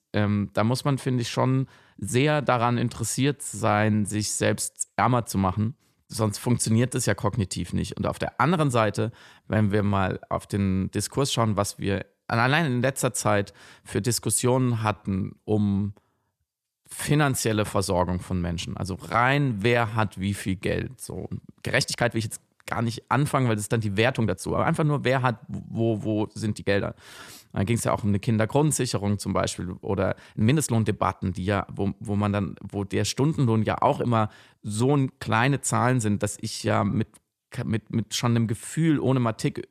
da muss man, finde ich, schon sehr daran interessiert sein, sich selbst ärmer zu machen, sonst funktioniert es ja kognitiv nicht. Und auf der anderen Seite, wenn wir mal auf den Diskurs schauen, was wir allein in letzter Zeit für Diskussionen hatten um finanzielle Versorgung von Menschen, also rein wer hat wie viel Geld, so Gerechtigkeit will ich jetzt gar nicht anfangen, weil das ist dann die Wertung dazu. Aber einfach nur, wer hat wo, wo sind die Gelder? Dann ging es ja auch um eine Kindergrundsicherung zum Beispiel oder in Mindestlohn-Debatten, die ja, wo, wo, man dann, wo der Stundenlohn ja auch immer so kleine Zahlen sind, dass ich ja mit, mit, mit schon einem Gefühl ohne Mathematik,